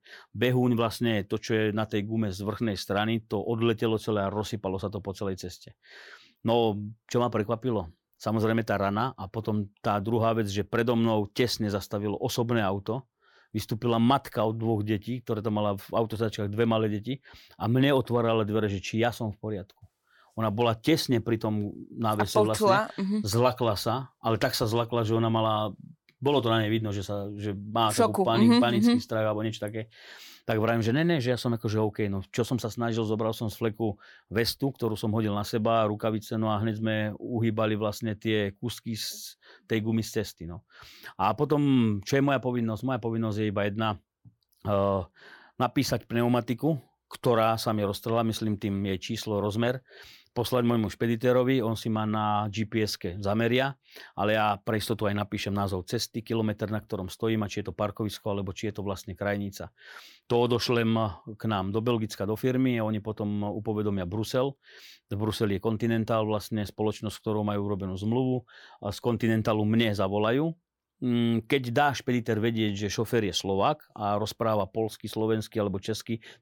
Behúň vlastne, to čo je na tej gume z vrchnej strany, to odletelo celé a rozsypalo sa to po celej ceste. No, čo ma prekvapilo? Samozrejme tá rana a potom tá druhá vec, že predo mnou tesne zastavilo osobné auto, Vystúpila matka od dvoch detí, ktoré tam mala v autosačkách dve malé deti a mne otvárala dvere, že či ja som v poriadku. Ona bola tesne pri tom návese, počula, vlastne. Zlakla sa, ale tak sa zlakla, že ona mala, bolo to na nej vidno, že, sa, že má takú panik, panický strach mh. alebo niečo také. Tak vravím, že ne, ne, že ja som akože OK. No, čo som sa snažil, zobral som z fleku vestu, ktorú som hodil na seba, rukavice, no a hneď sme uhýbali vlastne tie kúsky tej gumy z cesty. No. A potom, čo je moja povinnosť? Moja povinnosť je iba jedna, uh, napísať pneumatiku, ktorá sa mi rozstrela, myslím, tým je číslo, rozmer, poslať môjmu špediterovi, on si ma na GPS-ke zameria, ale ja pre istotu aj napíšem názov cesty, kilometr, na ktorom stojím, a či je to parkovisko, alebo či je to vlastne krajnica. To došlem k nám do Belgicka, do firmy, a oni potom upovedomia Brusel. V Bruseli je kontinentál vlastne spoločnosť, ktorou majú urobenú zmluvu. z Continentalu mne zavolajú. Keď dá špediter vedieť, že šofér je Slovák a rozpráva polsky, slovenský alebo česky,